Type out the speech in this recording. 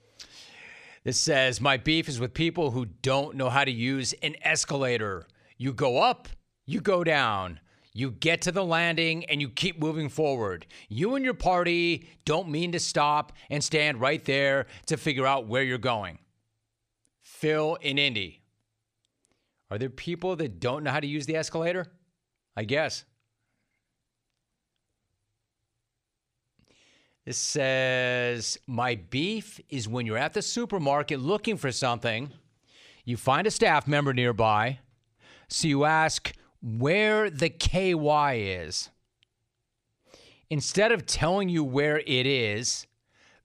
This says My beef is with people who don't know how to use an escalator. You go up, you go down, you get to the landing, and you keep moving forward. You and your party don't mean to stop and stand right there to figure out where you're going. Phil and in Indy. Are there people that don't know how to use the escalator? I guess. This says My beef is when you're at the supermarket looking for something, you find a staff member nearby. So you ask where the KY is. Instead of telling you where it is,